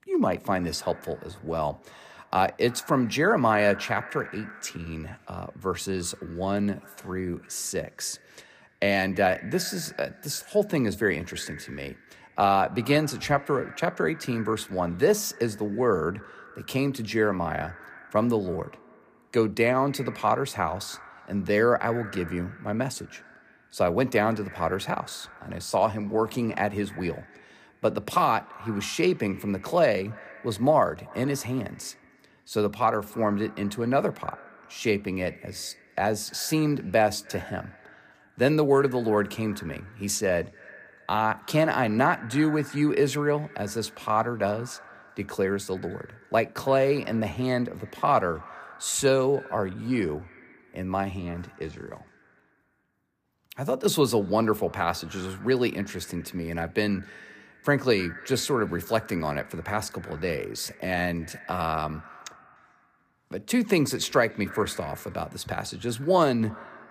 might find this helpful as well. Uh, it's from Jeremiah chapter 18, uh, verses 1 through 6. And uh, this is uh, this whole thing is very interesting to me. It uh, begins at chapter chapter 18, verse 1. This is the word that came to Jeremiah from the Lord. Go down to the potter's house, and there I will give you my message. So I went down to the potter's house and I saw him working at his wheel but the pot he was shaping from the clay was marred in his hands so the potter formed it into another pot shaping it as as seemed best to him then the word of the lord came to me he said uh, can i not do with you israel as this potter does declares the lord like clay in the hand of the potter so are you in my hand israel i thought this was a wonderful passage it was really interesting to me and i've been Frankly, just sort of reflecting on it for the past couple of days. And um, but two things that strike me first off about this passage is one,